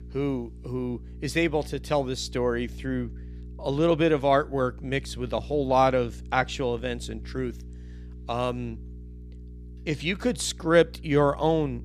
who who is able to tell this story through a little bit of artwork mixed with a whole lot of actual events and truth, um, if you could script your own